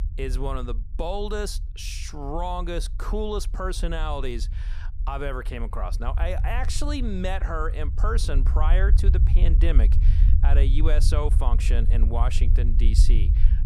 is one of the boldest strongest coolest personalities i've ever came across now i actually met her in person prior to the pandemic at a uso function in washington d.c